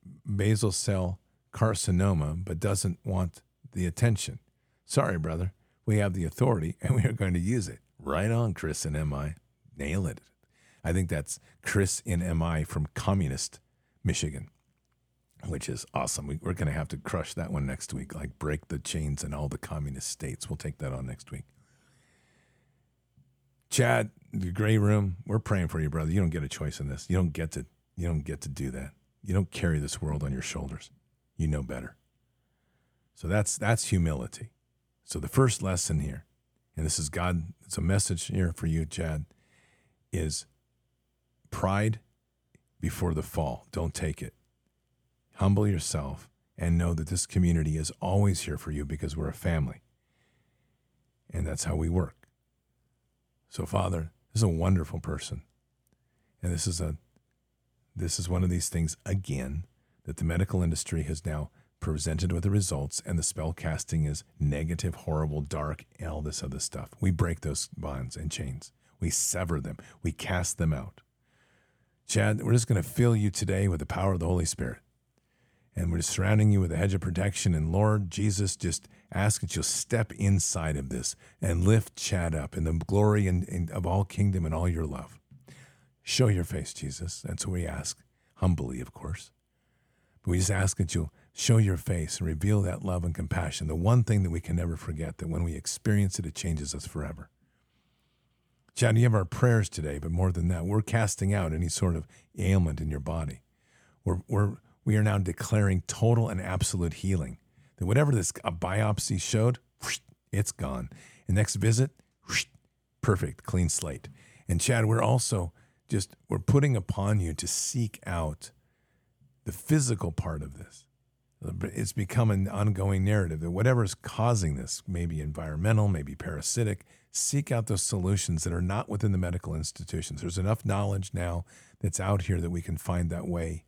basal cell carcinoma, but doesn't want... The attention. Sorry, brother. We have the authority, and we are going to use it. Right on, Chris and MI. Nail it. I think that's Chris and MI from Communist Michigan, which is awesome. We're going to have to crush that one next week. Like break the chains in all the communist states. We'll take that on next week. Chad, the gray room. We're praying for you, brother. You don't get a choice in this. You don't get to. You don't get to do that. You don't carry this world on your shoulders. You know better. So that's that's humility. So the first lesson here, and this is God, it's a message here for you, Chad, is pride before the fall. Don't take it. Humble yourself and know that this community is always here for you because we're a family. And that's how we work. So, Father, this is a wonderful person. And this is a this is one of these things, again, that the medical industry has now. Presented with the results and the spell casting is negative, horrible, dark, and all this other stuff. We break those bonds and chains. We sever them. We cast them out. Chad, we're just gonna fill you today with the power of the Holy Spirit, and we're just surrounding you with a hedge of protection. And Lord Jesus, just ask that you'll step inside of this and lift Chad up in the glory and, and of all kingdom and all your love. Show your face, Jesus. That's so what we ask humbly, of course. But we just ask that you'll. Show your face and reveal that love and compassion. the one thing that we can never forget that when we experience it, it changes us forever. Chad, you have our prayers today, but more than that. We're casting out any sort of ailment in your body. We're, we're, we are now declaring total and absolute healing that whatever this biopsy showed, it's gone. And next visit, perfect, clean slate. And Chad, we're also just we're putting upon you to seek out the physical part of this. It's become an ongoing narrative that whatever is causing this, maybe environmental, maybe parasitic, seek out those solutions that are not within the medical institutions. There's enough knowledge now that's out here that we can find that way